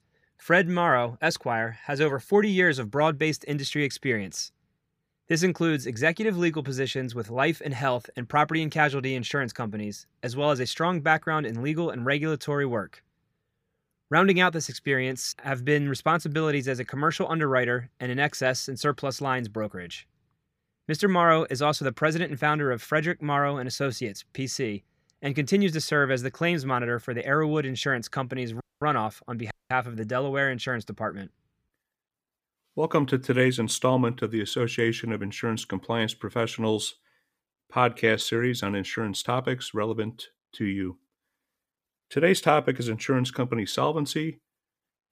Fred Morrow, Esquire, has over 40 years of broad based industry experience. This includes executive legal positions with life and health and property and casualty insurance companies, as well as a strong background in legal and regulatory work. Rounding out this experience have been responsibilities as a commercial underwriter and in an excess and surplus lines brokerage. Mr. Morrow is also the president and founder of Frederick Morrow and Associates, P.C., and continues to serve as the claims monitor for the Arrowwood Insurance Company's runoff on behalf of the Delaware Insurance Department. Welcome to today's installment of the Association of Insurance Compliance Professionals podcast series on insurance topics relevant to you. Today's topic is insurance company solvency.